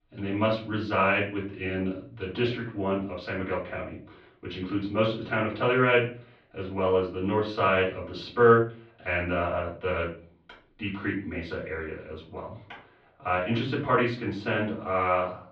and they must reside within the district 1 of San Miguel County, which includes most of the town of Telluride. As well as the north side of the spur and uh, the Deep Creek Mesa area, as well. Uh, interested parties can send